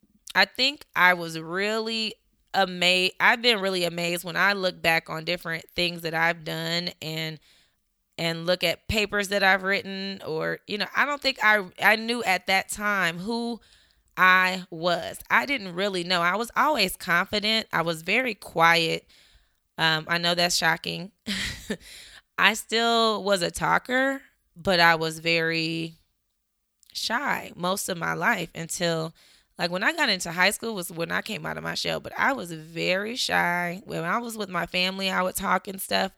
I think I was really amazed I've been really amazed when I look back on different things that I've done and and look at papers that I've written or you know I don't think I I knew at that time who I was. I didn't really know. I was always confident. I was very quiet. Um, I know that's shocking. I still was a talker, but I was very Shy most of my life until, like when I got into high school was when I came out of my shell. But I was very shy when I was with my family. I would talk and stuff.